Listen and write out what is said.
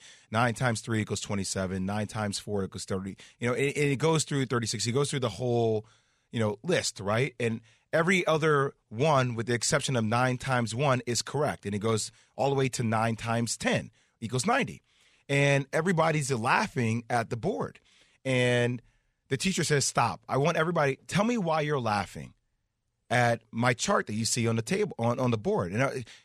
9 times 3 equals 27 9 times 4 equals 30 you know it, it goes through 36 he goes through the whole you know list right and every other 1 with the exception of 9 times 1 is correct and it goes all the way to 9 times 10 equals 90 and everybody's laughing at the board and the teacher says stop i want everybody tell me why you're laughing at my chart that you see on the table on, on the board and I,